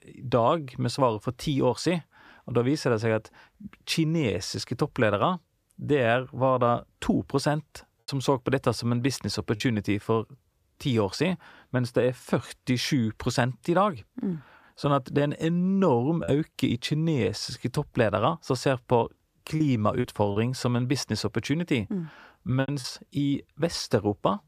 dag med svaret for ti år siden, og da viser det seg at kinesiske toppledere, det er Var det 2 som så på dette som en business opportunity for ti år siden, mens det er 47 i dag. Mm. Sånn at det er en enorm økning i kinesiske toppledere som ser på klimautfordring som en business opportunity. Mm. Mens i Vest-Europa